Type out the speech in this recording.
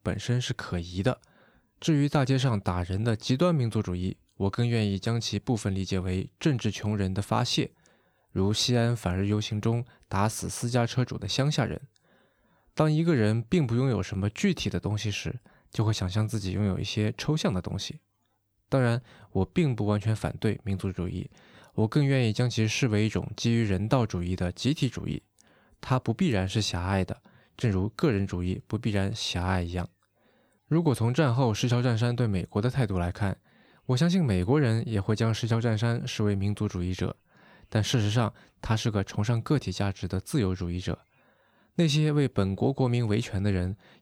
本身是可疑的。至于大街上打人的极端民族主义，我更愿意将其部分理解为政治穷人的发泄，如西安反日游行中打死私家车主的乡下人。当一个人并不拥有什么具体的东西时，就会想象自己拥有一些抽象的东西。当然，我并不完全反对民族主义。我更愿意将其视为一种基于人道主义的集体主义，它不必然是狭隘的，正如个人主义不必然狭隘一样。如果从战后石桥占山对美国的态度来看，我相信美国人也会将石桥占山视为民族主义者，但事实上他是个崇尚个体价值的自由主义者。那些为本国国民维权的人